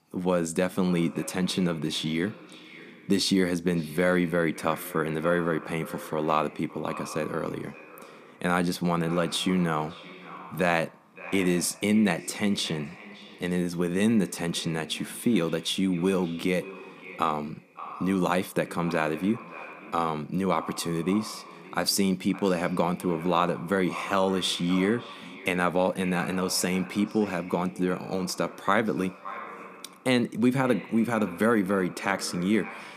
was definitely the tension of this year. This year has been very, very tough for and very, very painful for a lot of people, like I said earlier. And I just want to let you know that it is in that tension and it is within the tension that you feel that you will get um, new life that comes out of you, um, new opportunities i've seen people that have gone through a lot of very hellish year and i've all and that and those same people have gone through their own stuff privately and we've had a we've had a very very taxing year